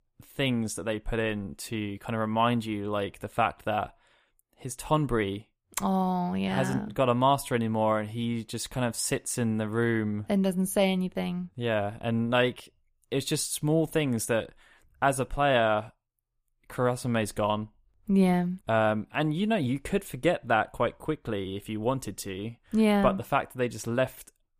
things that they put in to kind of remind you, like, the fact that his Tonbury. Oh, yeah. Hasn't got a master anymore, and he just kind of sits in the room. And doesn't say anything. Yeah. And, like, it's just small things that, as a player, karasume has gone. Yeah. Um, and, you know, you could forget that quite quickly if you wanted to. Yeah. But the fact that they just left,